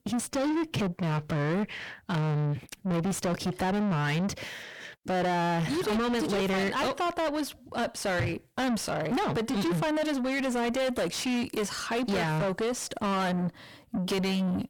he's still your kidnapper. Um, maybe still keep that in mind. But uh did, a moment later. Find, oh. I thought that was up. Uh, sorry. I'm sorry. No. But did you Mm-mm. find that as weird as I did? Like she is hyper yeah. focused on getting